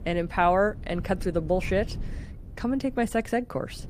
and empower and cut through the bullshit, come and take my sex ed course.